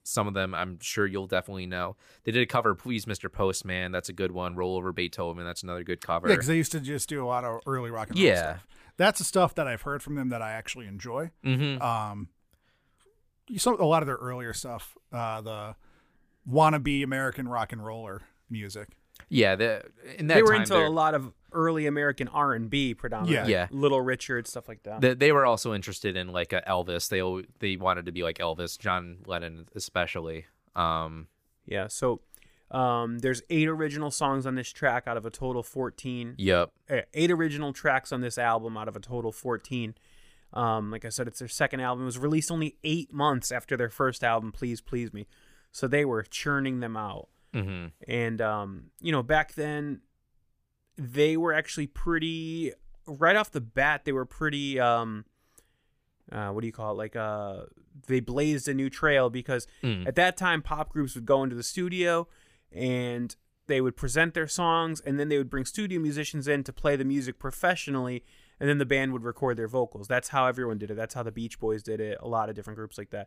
some of them i'm sure you'll definitely know they did a cover please mr postman that's a good one roll over beethoven that's another good cover Yeah, because they used to just do a lot of early rock and yeah. roll yeah that's the stuff that i've heard from them that i actually enjoy mm-hmm. um you saw a lot of their earlier stuff uh the wannabe american rock and roller music yeah the, in that they were time, into they're... a lot of early american r&b predominantly yeah. yeah little richard stuff like that they, they were also interested in like elvis they they wanted to be like elvis john lennon especially um yeah so um there's eight original songs on this track out of a total 14 yep eight original tracks on this album out of a total 14 um like i said it's their second album it was released only eight months after their first album please please me so they were churning them out mm-hmm. and um you know back then they were actually pretty right off the bat. They were pretty, um, uh, what do you call it? Like, uh, they blazed a new trail because mm. at that time, pop groups would go into the studio and they would present their songs and then they would bring studio musicians in to play the music professionally and then the band would record their vocals. That's how everyone did it. That's how the Beach Boys did it. A lot of different groups like that.